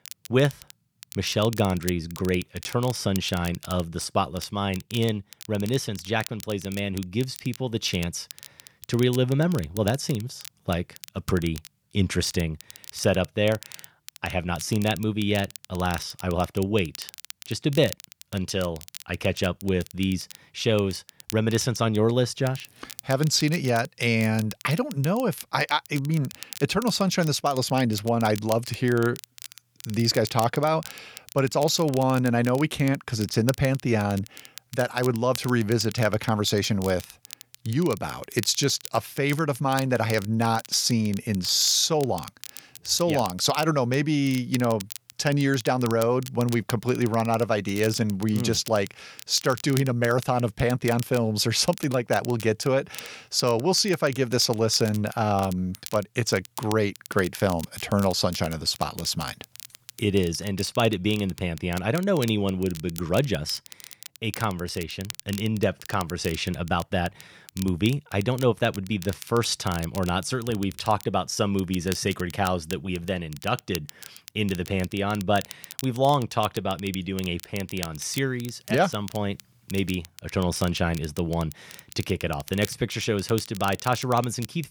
with Michelle Gondry's great Eternal Sunshine of the Spotless Mind. In Reminiscence, Jackman plays a man who gives people the chance. To relive a memory. Well, that seems like a pretty interesting setup. There, I have not seen that movie yet. Alas, I will have to wait just a bit until I catch up with these shows. Reminiscence on your list, Josh? Haven't seen it yet, and I don't know if I. I, I mean, Eternal Sunshine of the Spotless Mind is one I'd love to hear these guys talk about, but it's also one, and I know we can't because it's in the pantheon that I would love to revisit to have a conversation with you about it's just a favorite of mine that i have not seen in so long so yeah. long so i don't know maybe you know 10 years down the road when we've completely run out of ideas and we mm. just like start doing a marathon of pantheon films or something like that we'll get to it so we'll see if i give this a listen um, but it's a great great film eternal sunshine of the spotless mind it is and despite it being in the pantheon i don't know anyone would begrudge us a conversation, an in-depth conversation about that movie. I don't know if that would be the first time or not. Certainly, we've talked about some movies as sacred cows that we have then inducted into the pantheon. But we've long talked about maybe doing a pantheon series at yeah. some point. Maybe Eternal Sunshine is the one to kick it off. The Next Picture Show is hosted by Tasha Robinson, Keith